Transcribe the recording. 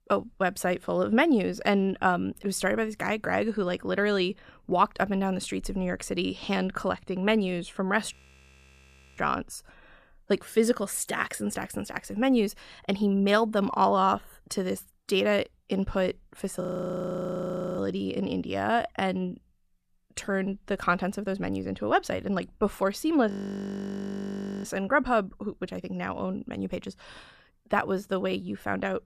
a website full of menus, and um, it was started by this guy Greg, who like literally walked up and down the streets of New York City, hand collecting menus from restaurants, like physical stacks and stacks and stacks of menus, and he mailed them all off to this data input facility in India, and. Turned the contents of those menus into a website, and like before Seamless and Grubhub, who, which I think now own menu pages, that was the way you found out